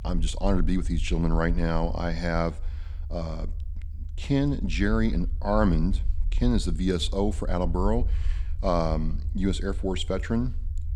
I'm just honored to be with these gentlemen right now. I have uh, Ken, Jerry, and Armand. Ken is the VSO for Attleboro. Um, U.S. Air Force veteran,